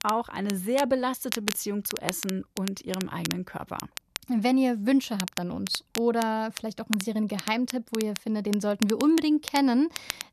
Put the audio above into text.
auch eine sehr belastete Beziehung zu Essen und ihrem eigenen Körper. Wenn ihr Wünsche habt an uns oder vielleicht auch einen Seriengeheimtipp, wo ihr findet, den sollten wir unbedingt kennen,